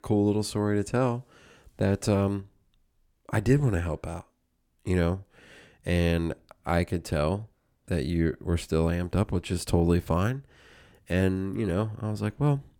cool little story to tell that um, I did want to help out, you know? And I could tell that you were still amped up, which is totally fine. And, you know, I was like, well,